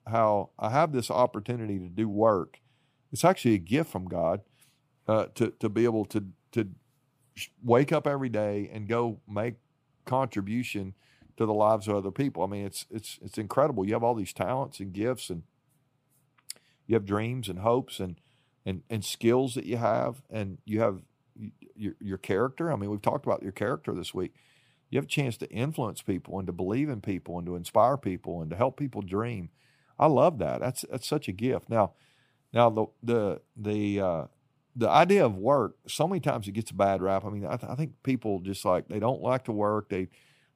how I have this opportunity to do work. It's actually a gift from God uh, to to be able to to wake up every day and go make contribution. To the lives of other people. I mean, it's it's it's incredible. You have all these talents and gifts, and you have dreams and hopes and and and skills that you have, and you have your your character. I mean, we've talked about your character this week. You have a chance to influence people and to believe in people and to inspire people and to help people dream. I love that. That's that's such a gift. Now, now the the the uh, the idea of work. So many times it gets a bad rap. I mean, I, th- I think people just like they don't like to work. They